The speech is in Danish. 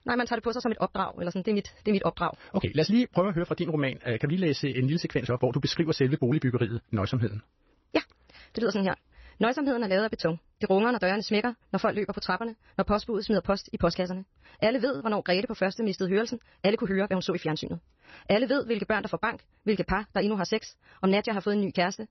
Nej, man tager det på sig som et opdrag, eller sådan, det er mit, det er mit opdrag. Okay, lad os lige prøve at høre fra din roman. Kan du lige læse en lille sekvens op, hvor du beskriver selve boligbyggeriet, nøjsomheden? Ja, det lyder sådan her. Nøjsomheden er lavet af beton. Det runger, når dørene smækker, når folk løber på trapperne, når postbudet smider post i postkasserne. Alle ved, hvornår Grete på første mistede hørelsen. Alle kunne høre, hvad hun så i fjernsynet. Alle ved, hvilke børn, der får bank, hvilke par, der endnu har sex, om Nadia har fået en ny kæreste,